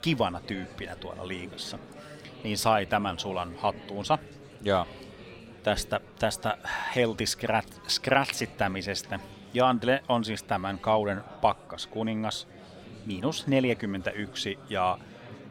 kivana tyyppinä tuolla liigassa, niin sai tämän sulan hattuunsa. Joo. Tästä, tästä healthy scratch, scratchittamisesta. Janle on siis tämän kauden pakkas kuningas, miinus 41, ja